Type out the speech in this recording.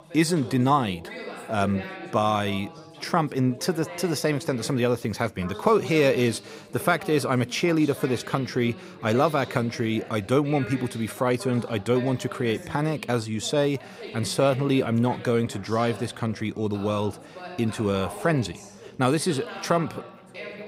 isn't denied um, by. Trump, in, to the to the same extent that some of the other things have been. The quote here is: "The fact is, I'm a cheerleader for this country. I love our country. I don't want people to be frightened. I don't want to create panic, as you say. And certainly, I'm not going to drive this country or the world into a frenzy." Now, this is Trump